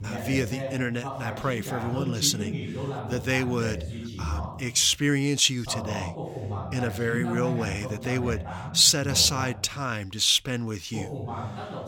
uh, via the internet. And I pray for everyone listening. That they would um, experience you today in a very real way, that they would set aside time to spend with you,